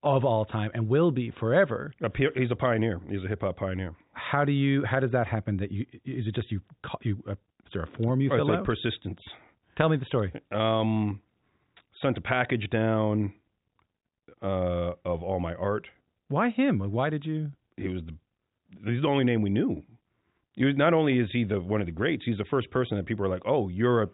of all time and will be forever pe- he 's a pioneer he 's a hip hop pioneer how do you how does that happen that you is it just you you uh, is there a form you oh, fill out? Like persistence tell me the story um, sent a package down. Uh, of all my art. Why him? Why did you? He was the, he's the only name we knew. He was not only is he the, one of the greats, he's the first person that people are like, Oh,